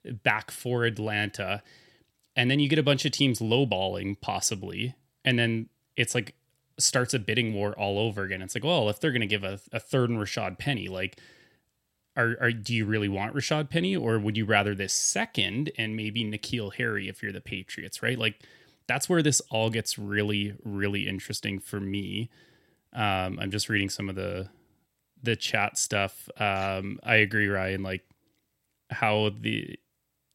back for Atlanta, and then you get a bunch of teams lowballing, possibly, and then it's like starts a bidding war all over again. It's like, well, if they're going to give a, a third and Rashad Penny, like, are, are do you really want Rashad Penny, or would you rather this second and maybe Nikhil Harry if you're the Patriots, right? Like. That's where this all gets really, really interesting for me. Um, I'm just reading some of the, the chat stuff. Um, I agree, Ryan. Like, how